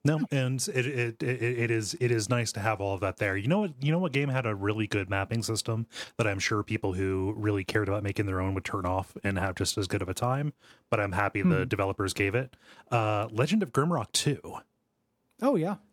No. Yeah. And it, it it it is it is nice to have all of that there. You know what you know what game had a really good mapping system that I'm sure people who really cared about making their own would turn off and have just as good of a time. But I'm happy hmm. the developers gave it. Uh Legend of Grimrock two. Oh, yeah.